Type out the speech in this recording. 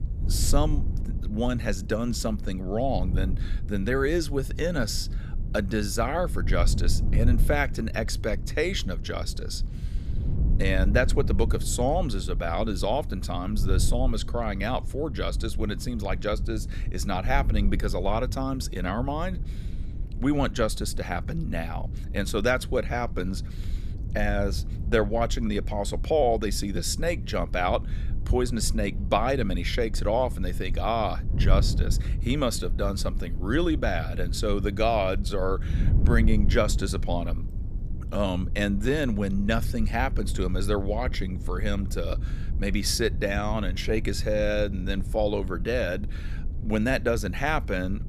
someone has done something wrong, then then there is within us a desire for justice, and in fact an expectation of justice. And that's what the book of Psalms is about. Is oftentimes the psalmist crying out for justice when it seems like justice is not happening, because a lot of times in our mind, we want justice to happen now. And so that's what happens as they're watching the apostle Paul. They see the snake jump out, poisonous snake bite him, and he shakes it off. And they think, ah, justice. He must have done something really bad. And so the gods are bringing justice upon him. Um, and then, when nothing happens to him, as they're watching for him to maybe sit down and shake his head and then fall over dead, when that doesn't happen,